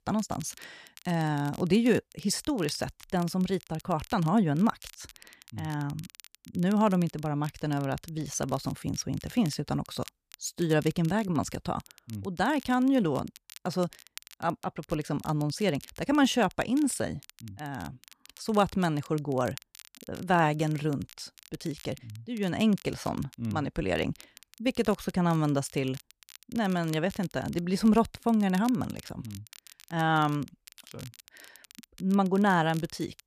någonstans. Eh, och Det är ju historiskt sett, den som ritar kartan har ju en makt. Eh, nu har de inte bara makten över att visa vad som finns och inte finns, utan också styra vilken väg man ska ta. Mm. Och där kan ju då, alltså, a- apropå liksom annonsering, där kan man köpa in sig mm. eh, så att människor går vägen runt butiker. Mm. Det är ju en enkel sån mm. manipulering. Vilket också kan användas till, nej men jag vet inte, det blir som råttfångaren i hamnen. Liksom. Mm. Eh, man går nära en butik